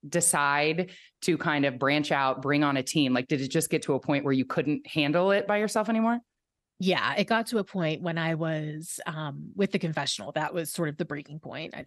decide to kind of branch out, bring on a team? Like, did it just get to a point where you couldn't handle it by yourself anymore? Yeah. It got to a point when I was um, with the confessional, that was sort of the breaking point I-